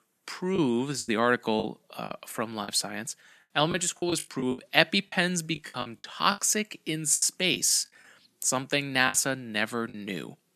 Proves the article uh, from life Science. Elementary school has prove EpiPens become toxic in space, something NASA never knew.